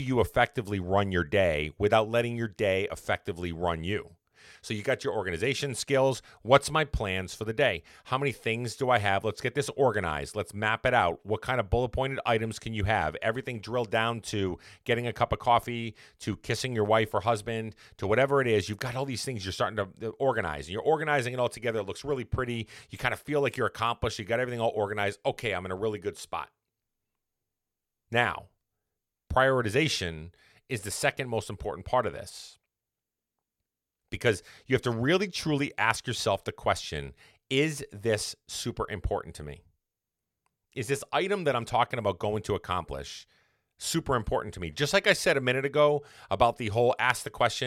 you effectively run your day without letting your day effectively run you? so you got your organization skills what's my plans for the day how many things do i have let's get this organized let's map it out what kind of bullet pointed items can you have everything drilled down to getting a cup of coffee to kissing your wife or husband to whatever it is you've got all these things you're starting to organize and you're organizing it all together it looks really pretty you kind of feel like you're accomplished you got everything all organized okay i'm in a really good spot now prioritization is the second most important part of this because you have to really truly ask yourself the question Is this super important to me? Is this item that I'm talking about going to accomplish super important to me? Just like I said a minute ago about the whole ask the